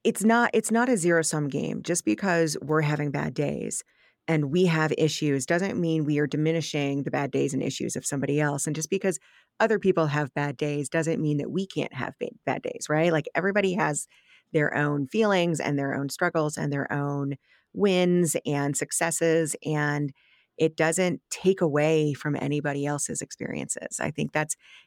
it's not it's not a zero sum game just because we're having bad days. And we have issues doesn't mean we are diminishing the bad days and issues of somebody else. And just because other people have bad days doesn't mean that we can't have bad days, right? Like everybody has their own feelings and their own struggles and their own wins and successes. And it doesn't take away from anybody else's experiences. I think that's,